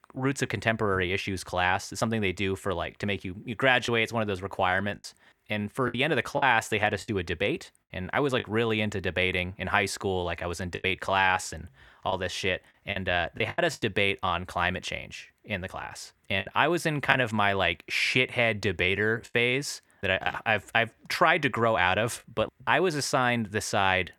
Roots of Contemporary Issues class. It's something they do for like to make you, you graduate. It's one of those requirements. And for the end of the class, they had us do a debate. And I was like really into debating in high school. Like I was in debate class and all this shit. And uh, they had us debate on climate change in the class. And I was in kind of my like shithead debater phase that I, I've I've tried to grow out of. But I was assigned the side